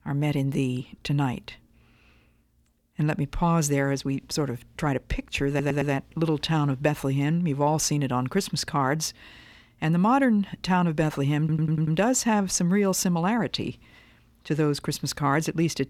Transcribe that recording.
are met in thee tonight. And let me pause there as we sort of try to picture that little town of Bethlehem. We've all seen it on Christmas cards, and the modern town of Bethlehem does have some real similarity to those Christmas cards. At least